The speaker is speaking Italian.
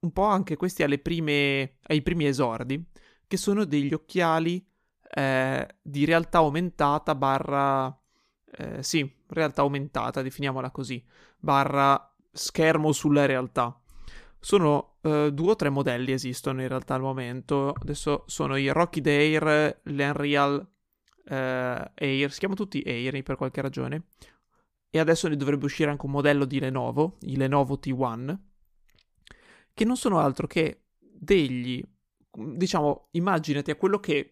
un po' anche questi alle prime ai primi esordi che sono degli occhiali eh, di realtà aumentata barra eh, sì, realtà aumentata, definiamola così: barra schermo sulla realtà. Sono eh, due o tre modelli esistono in realtà al momento. Adesso sono i Rocky Dair, l'Enreal eh, Air, si chiamiamo tutti Air per qualche ragione. E adesso ne dovrebbe uscire anche un modello di Lenovo, il Lenovo T1, che non sono altro che degli. Diciamo, immaginati a quello che